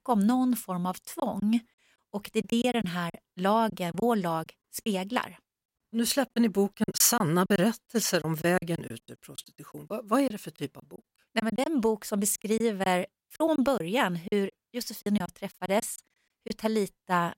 någon form av tvång. Och det är det den här lagen, vår lag, speglar. Nu släpper ni boken Sanna berättelser om vägen ut ur prostitution. Vad är det för typ av bok? Det är en bok som beskriver från början hur Josefin och jag träffades, hur Talita